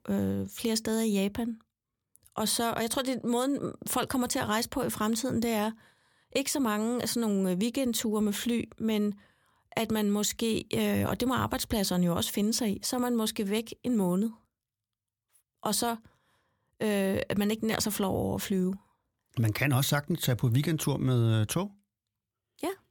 flere steder i Japan. Og så, og jeg tror det måden folk kommer til at rejse på i fremtiden, det er ikke så mange altså nogle weekendture med fly, men at man måske, øh, og det må arbejdspladserne jo også finde sig i, så er man måske væk en måned, og så øh, at man ikke nær så flov over at flyve. Man kan også sagtens tage på weekendtur med tog. Ja.